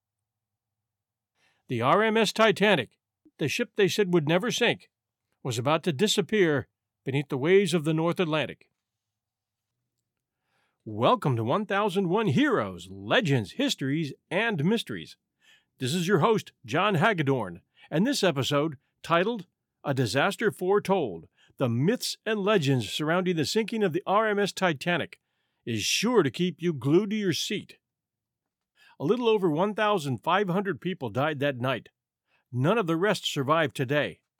The RMS Titanic, the ship they said would never sink, was about to disappear beneath the waves of the North Atlantic. Welcome to 1001 Heroes, Legends, Histories, and Mysteries. This is your host, John Hagedorn, and this episode, titled A Disaster Foretold The Myths and Legends Surrounding the Sinking of the RMS Titanic, is sure to keep you glued to your seat. A little over 1500 people died that night none of the rest survived today